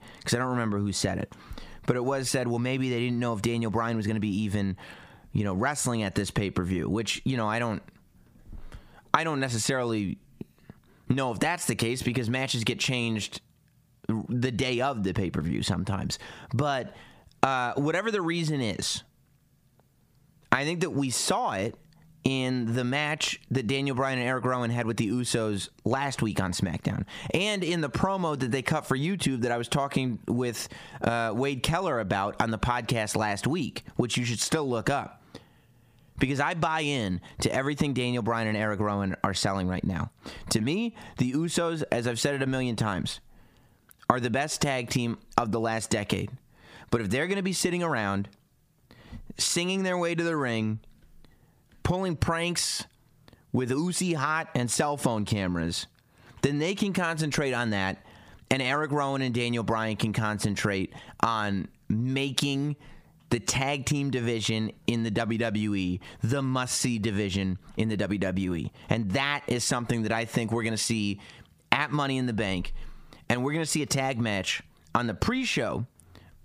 because i don't remember who said it but it was said well maybe they didn't know if daniel bryan was going to be even you know wrestling at this pay-per-view which you know i don't i don't necessarily know if that's the case because matches get changed the day of the pay-per-view sometimes but uh, whatever the reason is I think that we saw it in the match that Daniel Bryan and Eric Rowan had with the Usos last week on SmackDown, and in the promo that they cut for YouTube that I was talking with uh, Wade Keller about on the podcast last week, which you should still look up. Because I buy in to everything Daniel Bryan and Eric Rowan are selling right now. To me, the Usos, as I've said it a million times, are the best tag team of the last decade. But if they're going to be sitting around, Singing their way to the ring, pulling pranks with UC Hot and cell phone cameras, then they can concentrate on that. And Eric Rowan and Daniel Bryan can concentrate on making the tag team division in the WWE the must see division in the WWE. And that is something that I think we're going to see at Money in the Bank. And we're going to see a tag match on the pre show